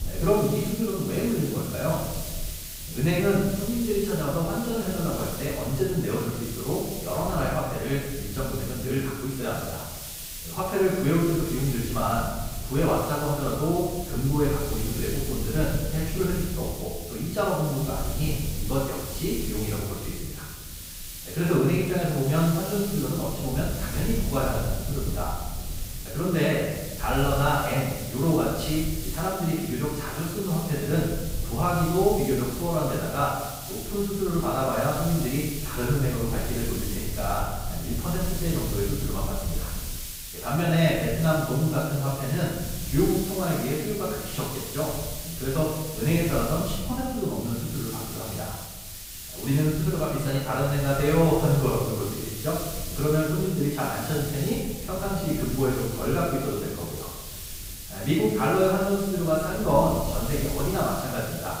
그럼 이 수수료는 왜 물리는 걸까요? 은행은 손님들이 찾아와서 환전을 해달라고 할때 언제든 내어줄 수 있도록 여러 나라의 화폐를 일정 금액은 늘 갖고 있어야 합니다. 화폐를 구해올 때도 비용이 들지만 구해왔다고 하더라도 금고에 갖고 있는 외국 돈들은 대출을 해줄 수도 없고 또 이자가 붙는 것도 아니니 이것 역시 비용이라고 볼수 있습니다. 그래서 은행 입장에서 보면 환전 수수료는 어찌 보면 당연히 부과해야 하는 수수료입니다. 그런데 달러나 엔, 유로같이 사람들이 비교적 자주 쓰는 화폐들은 구하기도 비교적 수월한데다가 높은 수수료를 받아봐야 손님들이 다른 은행으로 발길을 돌릴 테니까 한 1%대 정도의 수수료만 받습니다. 반면에 베트남 동 같은 화폐는 주요국 통화에 비해 수요가 극히 적겠죠. 그래서 은행에 따라선 10%도 넘는 수수료를 받기도 합니다. 우리는 수수료가 비싸니 다른 은행 가세요 하는 거라고도 볼수 있겠죠. 그러면 손님들이 잘안 찾을 테니 평상시 금고에 좀덜 갖고 있어도 될 거고요 미국 달러의 환전 수수료가 싼건전 세계 어디나 마찬가지입니다